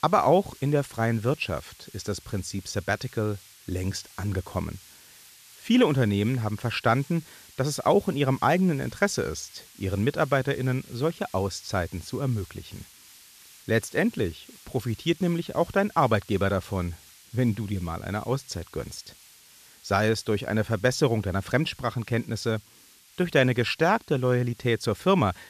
Aber auch in der freien Wirtschaft ist das Prinzip Sabbatical längst angekommen. Viele Unternehmen haben verstanden, dass es auch in ihrem eigenen Interesse ist, ihren Mitarbeiterinnen solche Auszeiten zu ermöglichen. Letztendlich profitiert nämlich auch dein Arbeitgeber davon, wenn du dir mal eine Auszeit gönnst. Sei es durch eine Verbesserung deiner Fremdsprachenkenntnisse, durch deine gestärkte Loyalität zur Firma,